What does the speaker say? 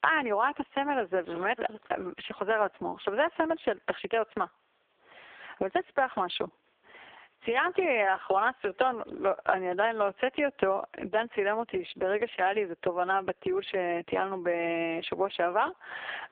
אה, אני רואה את הסמל הזה, באמת, לעצמו. שחוזר על עצמו. עכשיו, זה הסמל של תכשיטי עוצמה. אבל זה רוצה לך משהו. ציינתי לאחרונה סרטון, אני עדיין לא הוצאתי אותו, דן צילם אותי ברגע שהיה לי איזה תובנה בטיול שטיילנו בשבוע שעבר,